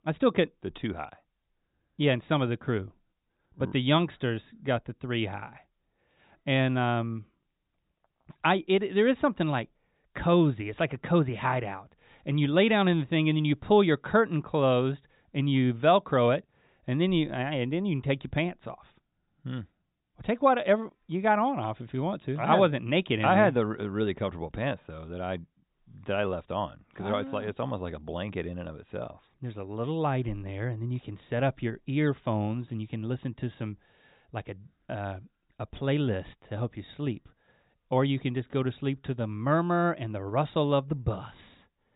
I still get the two high. Yeah, and some of the crew. but the youngsters got the three high. And um, I, it, it there is something like cozy. It's like a cozy hideout, and you lay down in the thing, and then you pull your curtain closed, and you velcro it, and then you, and then you can take your pants off. Hmm. Well, take whatever you got on off if you want to. I, I had, wasn't naked. in I here. had the r- really comfortable pants though that I that I left on because it's oh, yeah. like it's almost like a blanket in and of itself. There's a little light in there, and then you can set up your earphones, and you can listen to some like a. Uh, a playlist to help you sleep or you can just go to sleep to the murmur and the rustle of the bus